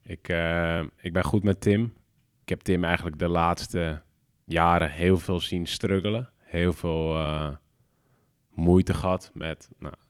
ik, uh, ik ben goed met tim ik heb tim eigenlijk de laatste jaren heel veel zien struggelen heel veel uh, moeite gehad met